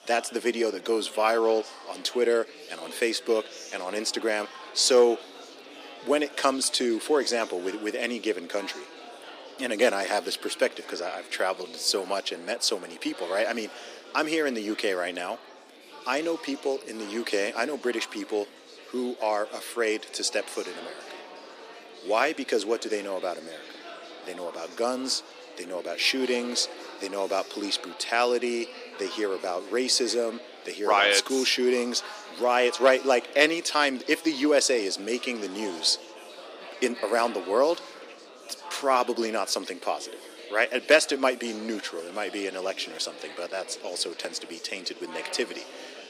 That's the video that goes viral on Twitter and on Facebook and on Instagram. So, when it comes to, for example, with with any given country, and again, I have this perspective because I've traveled so much and met so many people. Right, I mean, I'm here in the UK right now. I know people in the UK. I know British people who are afraid to step foot in America. Why because what do they know about America? They know about guns, they know about shootings, they know about police brutality, they hear about racism, they hear riots. about school shootings, riots, right? Like anytime if the USA is making the news in around the world, it's probably not something positive, right? At best it might be neutral. It might be an election or something, but that also tends to be tainted with negativity,